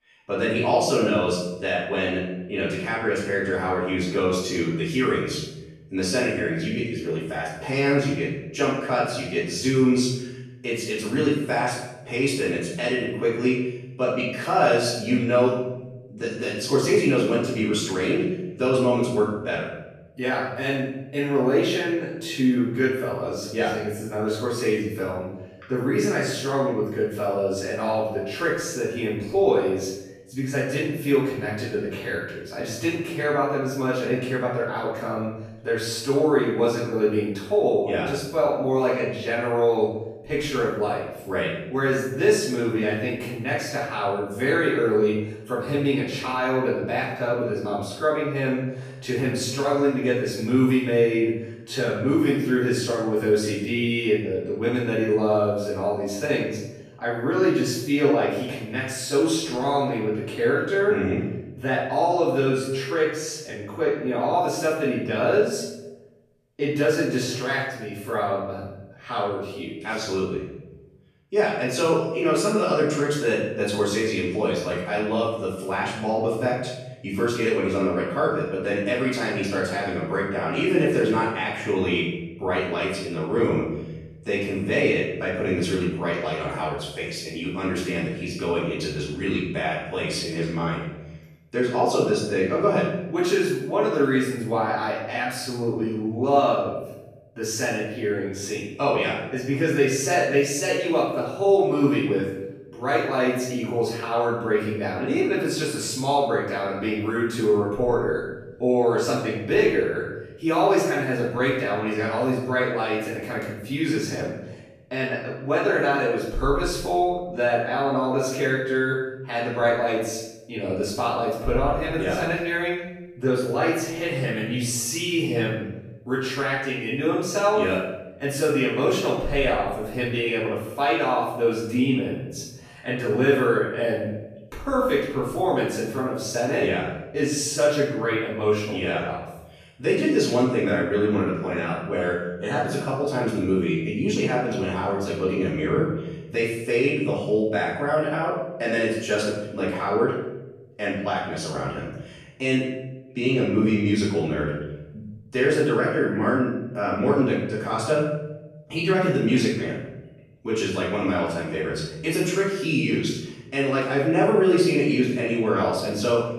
But then he also knows that when you know DiCaprio's character Howard Hughes goes to the hearings in the Senate hearings, you get these really fast pans, you get jump cuts, you get zooms. It's it's really fast paced and it's edited quickly. But because you know that, that Scorsese knows when to be restrained, those moments work better. Yeah. And in relation to Goodfellas, yeah. seeing this is another Scorsese film, the reason I struggled with Goodfellas and all of the tricks that he employs is because I didn't feel connected to the characters. I just didn't care about them as much. I didn't care about their outcome. Their story wasn't really being told. Yeah. It just felt more like a general picture of life. Right. Whereas this movie I think connects to Howard very early from him being a child in the bathtub with his mom scrubbing him to him struggling to get this movie made to moving through his struggle with OCD and the the women that he loves and all these things. I really just feel like he connects so strongly with the character mm-hmm. that all of those tricks and quit, you know, all the stuff that he does, it doesn't distract me from howard hughes absolutely yeah and so you know some of the other tricks that that scorsese employs like i loved the flash bulb effect you first get it when he's on the red carpet but then every time he starts having a breakdown even if there's not actually bright lights in the room they convey it by putting this really bright light on howard's face and you understand that he's going into this really bad place in his mind there's also this thing oh go ahead which is one of the reasons why i absolutely love the Senate hearing scene. Oh yeah. Is because they set they set you up the whole movie with bright lights equals Howard breaking down. And even if it's just a small breakdown of being rude to a reporter or something bigger, he always kinda has a breakdown when he's got all these bright lights and it kind of confuses him. And whether or not it was purposeful that Alan Alda's character had the bright lights, you know, the spotlights put on him at yeah. the Senate hearing, those lights hit him and you see him retracting into himself yep and so the emotional payoff of him being able to fight off those demons and deliver an perfect performance in front of Senate yeah. is such a great emotional yeah. payoff they did this one thing that I really wanted to point out where it happens a couple times in the movie it usually happens when Howard's like looking in a mirror they fade the whole background out and then it's just a like Howard and blackness around him and being a movie musical nerd, there's a director Martin uh, Morton DaCosta. Da he directed The Music Man, which is like one of my all-time favorites. It's a trick he used and like I've never really seen it used anywhere else. And so